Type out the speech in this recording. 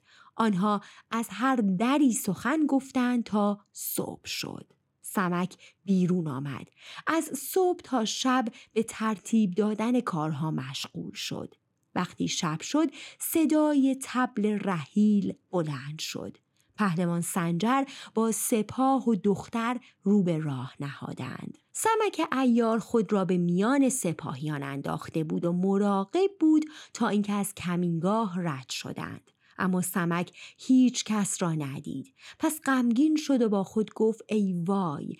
آنها از هر دری سخن گفتند تا صبح شد سمک بیرون آمد از صبح تا شب به ترتیب دادن کارها مشغول شد وقتی شب شد صدای تبل رحیل بلند شد پهلوان سنجر با سپاه و دختر رو به راه نهادند. سمک ایار خود را به میان سپاهیان انداخته بود و مراقب بود تا اینکه از کمینگاه رد شدند. اما سمک هیچ کس را ندید. پس غمگین شد و با خود گفت ای وای